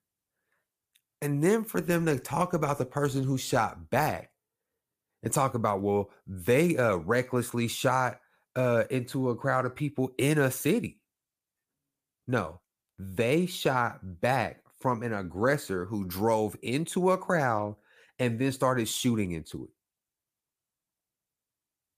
And then for them to talk about the person who shot back and talk about, well, they uh, recklessly shot uh, into a crowd of people in a city. No, they shot back from an aggressor who drove into a crowd and then started shooting into it